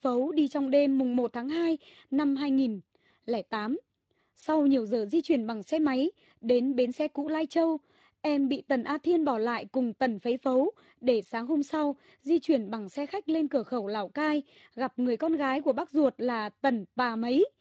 Phấu đi trong đêm mùng 1 tháng 2 năm 2008. Sau nhiều giờ di chuyển bằng xe máy, đến bến xe cũ Lai Châu, em bị tần a thiên bỏ lại cùng tần phế phấu để sáng hôm sau di chuyển bằng xe khách lên cửa khẩu lão cai gặp người con gái của bác ruột là tần bà mấy